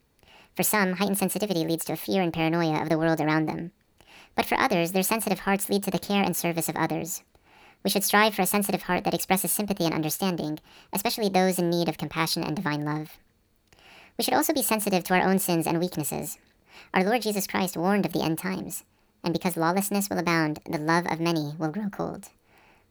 For some, heightened sensitivity leads to a fear and paranoia of the world around them. But for others, their sensitive hearts lead to the care and service of others. We should strive for a sensitive heart that expresses sympathy and understanding, especially those in need of compassion and divine love. We should also be sensitive to our own sins and weaknesses. Our Lord Jesus Christ warned of the end times. And because lawlessness will abound, the love of many will grow cold.